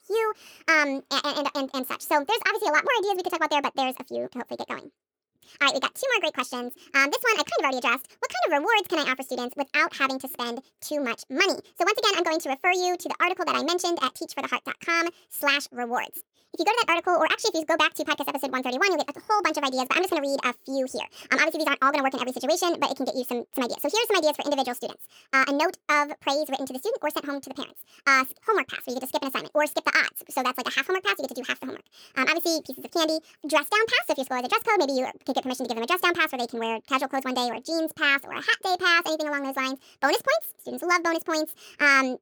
you um and, and and and and such so there's obviously a lot more ideas we could talk about there but there's a few to hopefully get going all right we've got two more great questions um, this one i've kind of already addressed what kind of rewards can i offer students without having to spend Too much money. So once again, I'm going to refer you to the article that I mentioned at teachfortheheart.com slash rewards. If you go to that article, or actually, if you go back to podcast episode 131, you'll get a whole bunch of ideas, but I'm just going to read a few here. Um, Obviously, these aren't all going to work in every situation, but it can get you some some ideas. So here's some ideas for individual students. Uh, A note of praise written to the student or sent home to the parents uh homework pass where you get to skip an assignment or skip the odds so that's like a half homework pass you get to do half the homework um, obviously pieces of candy dress down pass so if your school has a dress code maybe you can get permission to give them a dress down pass where they can wear casual clothes one day or a jeans pass or a hat day pass anything along those lines bonus points students love bonus points um